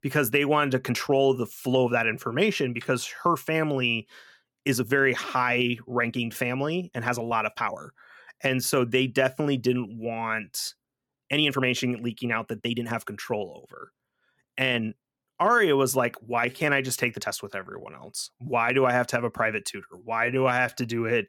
Because they wanted to control the flow of that information because her family is a very high ranking family and has a lot of power. And so they definitely didn't want any information leaking out that they didn't have control over. And Aria was like, why can't I just take the test with everyone else? Why do I have to have a private tutor? Why do I have to do it